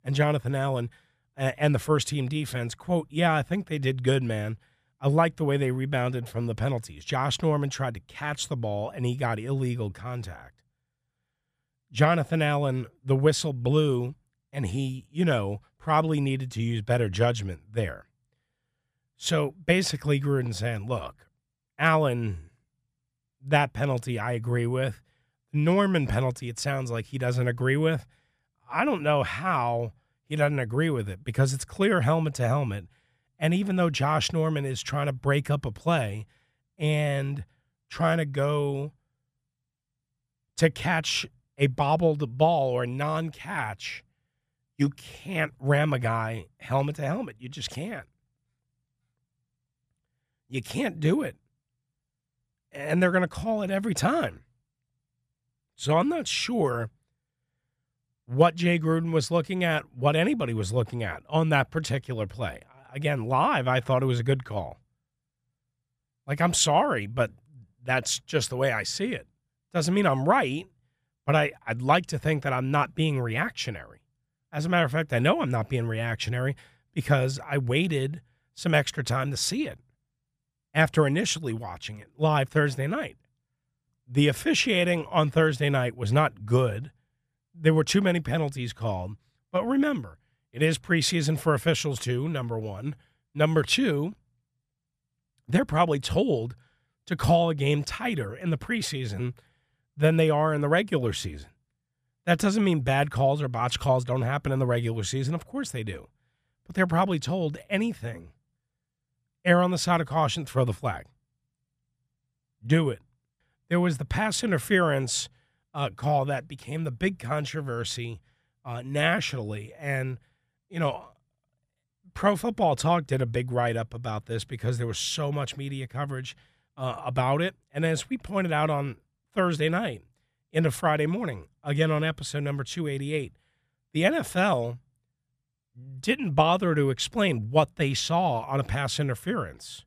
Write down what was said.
and jonathan allen and the first team defense. Quote: Yeah, I think they did good, man. I like the way they rebounded from the penalties. Josh Norman tried to catch the ball and he got illegal contact. Jonathan Allen, the whistle blew, and he, you know, probably needed to use better judgment there. So basically, Gruden saying, "Look, Allen, that penalty I agree with. Norman penalty, it sounds like he doesn't agree with. I don't know how." He doesn't agree with it because it's clear helmet to helmet. And even though Josh Norman is trying to break up a play and trying to go to catch a bobbled ball or non catch, you can't ram a guy helmet to helmet. You just can't. You can't do it. And they're going to call it every time. So I'm not sure. What Jay Gruden was looking at, what anybody was looking at on that particular play. Again, live, I thought it was a good call. Like, I'm sorry, but that's just the way I see it. Doesn't mean I'm right, but I, I'd like to think that I'm not being reactionary. As a matter of fact, I know I'm not being reactionary because I waited some extra time to see it after initially watching it live Thursday night. The officiating on Thursday night was not good there were too many penalties called but remember it is preseason for officials too number one number two they're probably told to call a game tighter in the preseason than they are in the regular season that doesn't mean bad calls or botch calls don't happen in the regular season of course they do but they're probably told anything err on the side of caution throw the flag do it there was the pass interference uh, call that became the big controversy uh, nationally. And, you know, Pro Football Talk did a big write up about this because there was so much media coverage uh, about it. And as we pointed out on Thursday night into Friday morning, again on episode number 288, the NFL didn't bother to explain what they saw on a pass interference.